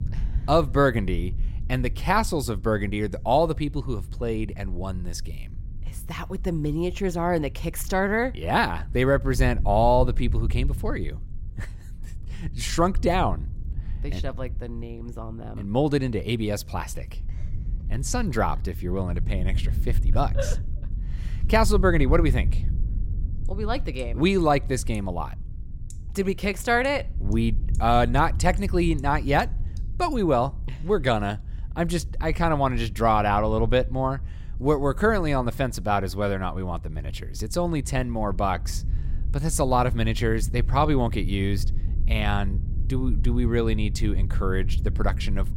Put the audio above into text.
of Burgundy. And the castles of Burgundy are the, all the people who have played and won this game. Is that what the miniatures are in the Kickstarter? Yeah. They represent all the people who came before you. Shrunk down. They and, should have like the names on them and molded into ABS plastic and sun dropped if you're willing to pay an extra 50 bucks. Castle of Burgundy, what do we think? Well, we like the game. We like this game a lot. Did we kickstart it? We, uh, not technically not yet, but we will. We're gonna. I'm just, I kind of want to just draw it out a little bit more. What we're currently on the fence about is whether or not we want the miniatures. It's only 10 more bucks, but that's a lot of miniatures. They probably won't get used. And do we, do we really need to encourage the production of